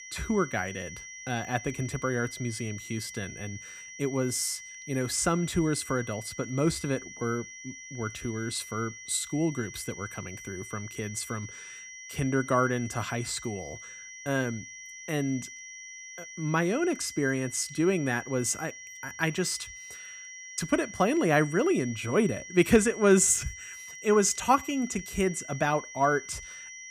tour guided uh, at the contemporary arts museum houston and it was you know some tours for adults but most of it were were tours for school groups that were coming through from kids from kindergarten to high school um, and my own experience doing that was i i just to put it plainly i really enjoyed it because it was it was talking to kids about art